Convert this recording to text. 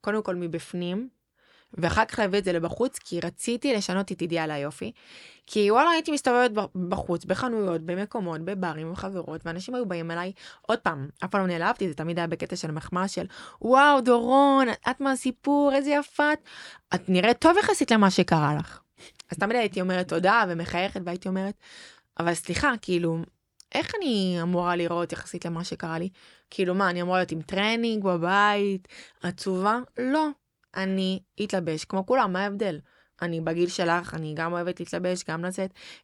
קודם כל מבפנים, ואחר כך להביא את זה לבחוץ, כי רציתי לשנות את אידיאל היופי, כי וואלה הייתי מסתובבת בחוץ, בחנויות, במקומות, במקומות, בברים, בחברות, ואנשים היו באים אליי, עוד פעם, אף פעם לא נעלבתי, זה תמיד היה בקטע של מחמאה של, וואו דורון, את מה הסיפור, איזה יפה את, את נראית טוב יחסית למה שקרה לך. אז תמיד הייתי אומרת תודה ומחייכת והייתי אומרת, אבל סליחה, כאילו, איך אני אמורה לראות יחסית למה שקרה לי? כאילו, מה, אני אמורה להיות עם טרנינג בבית עצובה? לא, אני אתלבש כמו כולם, מה ההבדל? אני בגיל שלך, אני גם אוהבת להתלבש, גם לצאת,